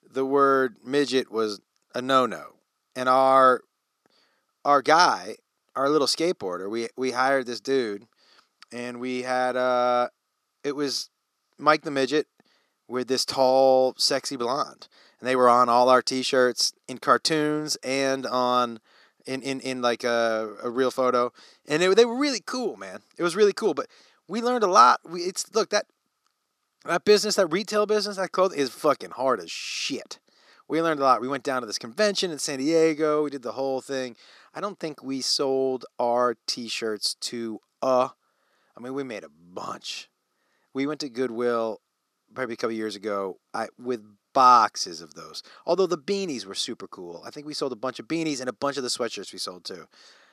the word midget was a no-no. And our our guy, our little skateboarder, we we hired this dude and we had uh it was Mike the Midget with this tall sexy blonde. And they were on all our t-shirts in cartoons and on in in, in like a, a real photo. And they, they were really cool, man. It was really cool, but we learned a lot. We it's look that that business, that retail business, that code is fucking hard as shit. We learned a lot. We went down to this convention in San Diego. We did the whole thing. I don't think we sold our t shirts to a. Uh, I mean, we made a bunch. We went to Goodwill probably a couple years ago I, with boxes of those, although the beanies were super cool. I think we sold a bunch of beanies and a bunch of the sweatshirts we sold too.